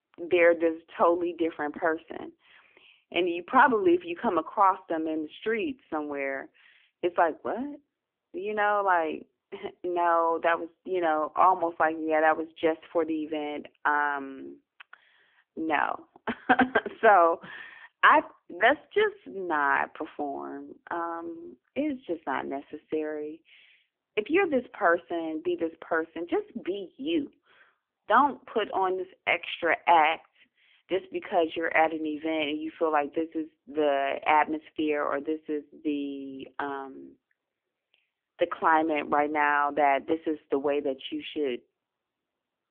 they're this totally different person and you probably if you come across them in the street somewhere it's like what you know like no that was you know almost like yeah that was just for the event um no so i that's just not perform um it's just not necessary if you're this person be this person just be you don't put on this extra act just because you're at an event and you feel like this is the atmosphere or this is the um, the climate right now that this is the way that you should